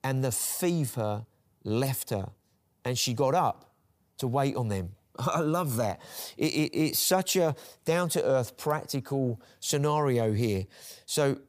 and the fever left her. And she got up to wait on them. I love that. It, it, it's such a down to earth, practical scenario here. So